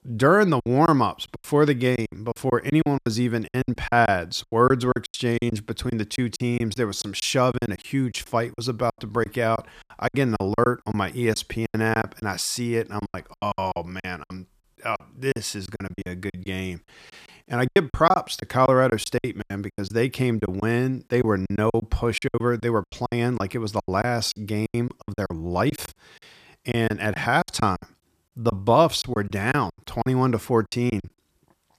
during the warm-ups before the game, before anyone was even in pads, words were exchanged between the two teams. There was some shoving, a huge fight was about to break out. I get an alert on my ESPN app and I see it and I'm like, "Oh man, I'm oh, this is going to be a good game." And I give props to Colorado State, man, because they came to win. They were no pushover. They were playing like it was the last game of their life. And at halftime, the Buffs were down 21 to 14.